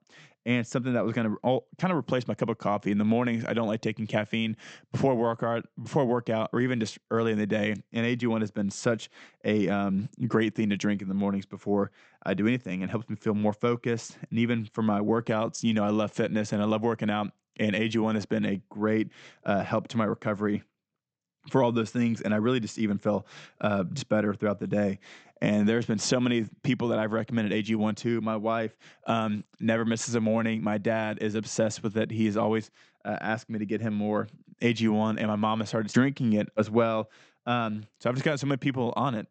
and something that was gonna kind of, kind of replace my cup of coffee in the mornings. I don't like taking caffeine before workout, before workout or even just early in the day. And AG1 has been such a um, great thing to drink in the mornings before I do anything and helps me feel more focused. And even for my workouts, you know, I love fitness and I love working out. And AG1 has been a great uh, help to my recovery. For all those things, and I really just even felt uh, just better throughout the day. And there's been so many people that I've recommended AG One to. My wife um, never misses a morning. My dad is obsessed with it. He is always uh, asking me to get him more AG One, and my mom has started drinking it as well. Um, so, I've just got so many people on it.